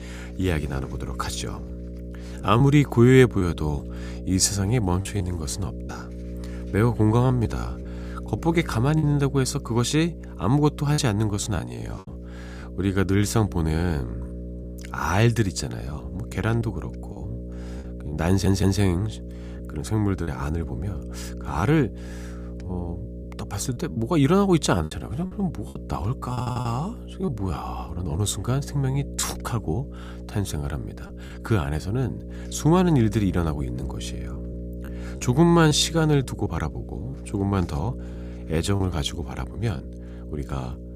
이야기 나눠보도록 하죠. 아무리 고요해 보여도 이 세상에 멈춰있는 것은 없다. 매우 공감합니다. 겉보기 가만히 있는다고 해서 그것이 아무것도 하지 않는 것은 아니에요. 우리가 늘상 보는 알들 있잖아요. 뭐 계란도 그렇고 난생... 그런 생물들의 안을 보면그 알을, 어딱 봤을 때 뭐가 일어나고 있지 않잖아요. 그냥 뭐가 나올까? 이게 뭐야? 그런 어느 순간 생명이 툭 하고 탄생을 합니다. 그 안에서는 수많은 일들이 일어나고 있는 것이에요. 조금만 시간을 두고 바라보고 조금만 더 애정을 가지고 바라보면 우리가